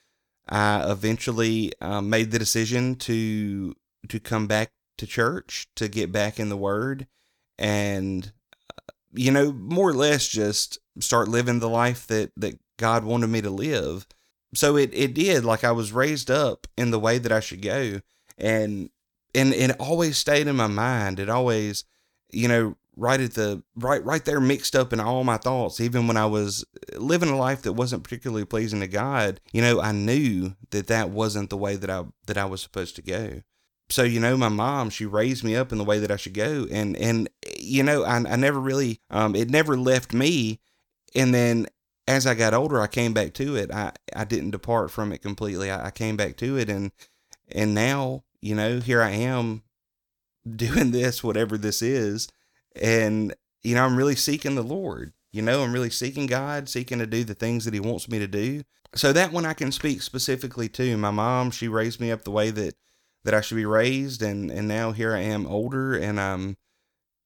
I eventually uh, made the decision to to come back to church to get back in the Word, and you know more or less just start living the life that, that God wanted me to live. So it it did like I was raised up in the way that I should go and. And, and it always stayed in my mind. It always, you know, right at the right, right there, mixed up in all my thoughts. Even when I was living a life that wasn't particularly pleasing to God, you know, I knew that that wasn't the way that I that I was supposed to go. So, you know, my mom she raised me up in the way that I should go, and and you know, I, I never really um, it never left me. And then as I got older, I came back to it. I I didn't depart from it completely. I, I came back to it, and and now you know here i am doing this whatever this is and you know i'm really seeking the lord you know i'm really seeking god seeking to do the things that he wants me to do so that one i can speak specifically to my mom she raised me up the way that that i should be raised and and now here i am older and i'm